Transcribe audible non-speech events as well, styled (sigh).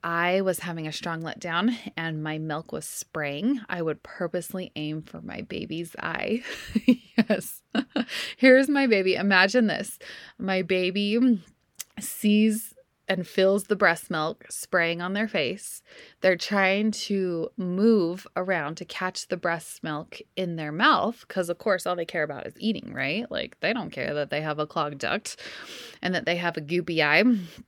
I was having a strong letdown and my milk was spraying, I would purposely aim for my baby's eye. (laughs) yes. (laughs) Here's my baby. Imagine this. My baby sees and feels the breast milk spraying on their face. They're trying to move around to catch the breast milk in their mouth because, of course, all they care about is eating, right? Like they don't care that they have a clogged duct and that they have a goopy eye.